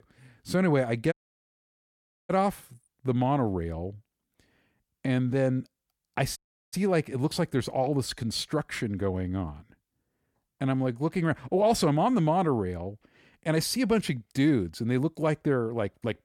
so anyway i get off the monorail and then i see like it looks like there's all this construction going on and i'm like looking around oh also i'm on the monorail and I see a bunch of dudes and they look like they're like like